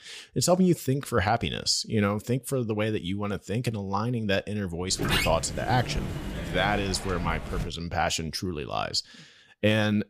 It's helping you think for happiness, you know, think for the way that you want to think and aligning that inner voice with your thoughts into action. That is where my purpose and passion truly lies. And